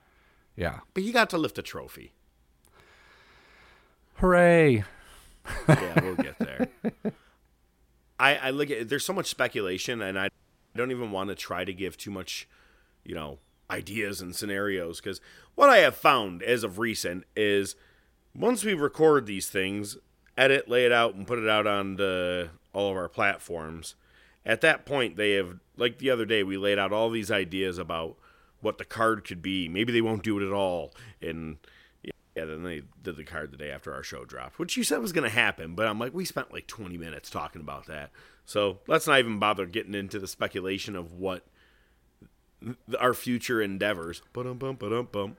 yeah, but he got to lift a trophy. Hooray! Yeah, we'll get there. I, I look at there's so much speculation, and I don't even want to try to give too much, you know, ideas and scenarios because what I have found as of recent is once we record these things edit lay it out and put it out on the, all of our platforms at that point they have like the other day we laid out all these ideas about what the card could be maybe they won't do it at all and yeah then they did the card the day after our show dropped which you said was going to happen but i'm like we spent like 20 minutes talking about that so let's not even bother getting into the speculation of what our future endeavors